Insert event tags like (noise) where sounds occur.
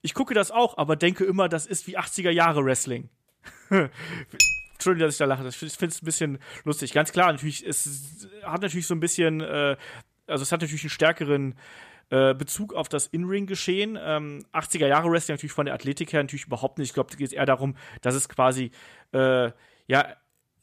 Ich gucke das auch, aber denke immer, das ist wie 80er Jahre Wrestling. (laughs) Entschuldige, dass ich da lache. Ich finde es ein bisschen lustig. Ganz klar, natürlich es hat natürlich so ein bisschen, äh, also es hat natürlich einen stärkeren äh, Bezug auf das In-Ring-Geschehen. Ähm, 80er Jahre Wrestling natürlich von der Athletik her natürlich überhaupt nicht. Ich glaube, es geht eher darum, dass es quasi äh, ja,